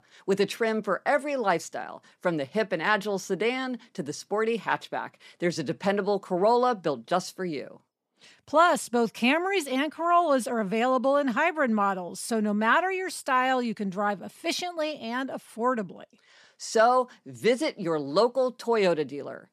with a trim for every lifestyle from the hip and agile sedan to the sporty hatchback. There's a dependable Corolla built just for you. Plus, both Camrys and Corollas are available in hybrid models, so no matter your style, you can drive efficiently and affordably. So visit your local Toyota dealer